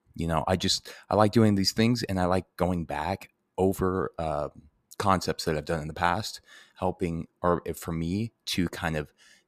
you know. I just I like doing these things, and I like going back over uh, concepts that I've done in the past, helping or for me to kind of